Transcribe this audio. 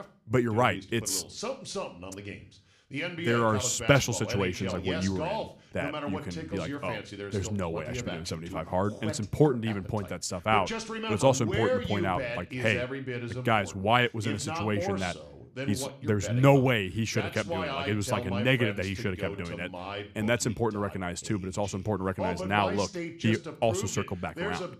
but you're right it's there are special situations like what you were in that you can be like oh there's no way i should be doing 75 hard and it's important to even point that stuff out but it's also important to point out like hey like guys Wyatt was in a situation that he's there's no way he should have kept doing it like it was like a negative that he should have kept yeah. doing it and that's important to recognize too but it's also important to recognize now look he also circled back around